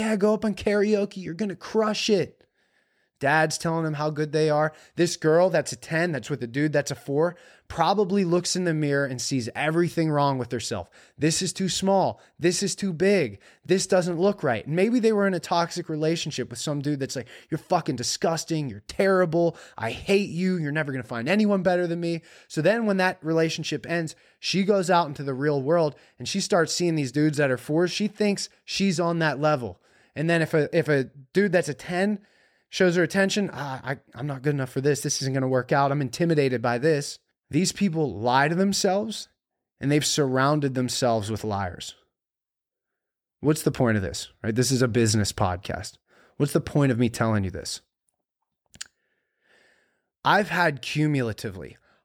go up on karaoke. You're going to crush it. Dad's telling them how good they are. This girl that's a ten, that's with a dude that's a four, probably looks in the mirror and sees everything wrong with herself. This is too small. This is too big. This doesn't look right. Maybe they were in a toxic relationship with some dude that's like, "You're fucking disgusting. You're terrible. I hate you. You're never going to find anyone better than me." So then, when that relationship ends, she goes out into the real world and she starts seeing these dudes that are fours. She thinks she's on that level. And then if a if a dude that's a ten shows her attention ah, I, i'm not good enough for this this isn't going to work out i'm intimidated by this these people lie to themselves and they've surrounded themselves with liars what's the point of this right this is a business podcast what's the point of me telling you this i've had cumulatively